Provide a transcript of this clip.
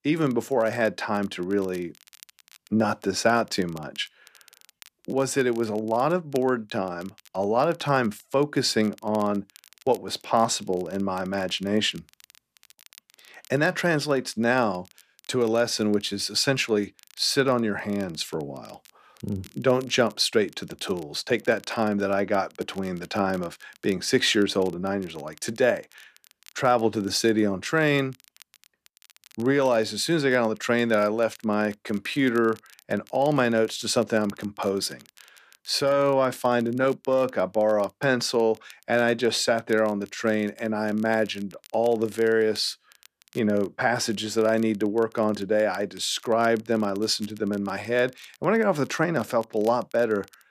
even before I had time to really not this out too much, was that it was a lot of bored time, a lot of time focusing on what was possible in my imagination. And that translates now to a lesson which is essentially sit on your hands for a while. Don't jump straight to the tools. Take that time that I got between the time of being six years old and nine years old, like today. Travel to the city on train. Realize as soon as I got on the train that I left my computer and all my notes to something I'm composing. So I find a notebook, I borrow a pencil, and I just sat there on the train and I imagined all the various. You know, passages that I need to work on today. I described them, I listened to them in my head. And when I got off the train I felt a lot better